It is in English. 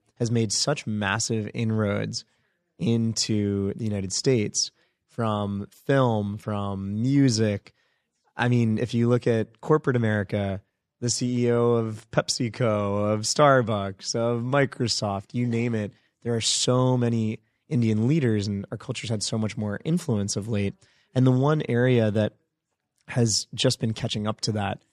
has made such massive inroads into the united states from film from music i mean if you look at corporate america the ceo of pepsico of starbucks of microsoft you name it there are so many indian leaders and our cultures had so much more influence of late and the one area that has just been catching up to that